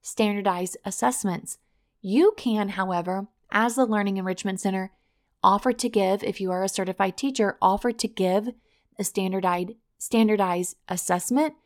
standardized assessments you can however as the learning enrichment center offer to give if you are a certified teacher offer to give a standardized standardized assessment